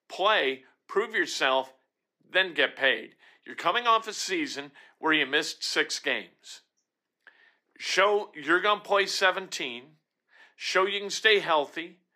play, prove yourself, then get paid. You're coming off a season where you missed six games. Show you're going to play 17, show you can stay healthy,